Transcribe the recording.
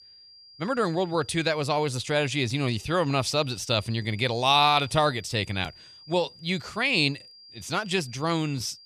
Remember during World War II, that was always the strategy, is, you know, you throw enough subs at stuff, and you're going to get a lot of targets taken out. Well, Ukraine... It's not just drones